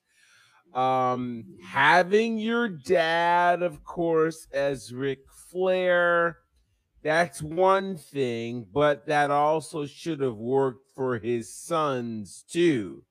Um, having your dad, of course, as Rick Flair, that's one thing, but that also should have worked for his sons too,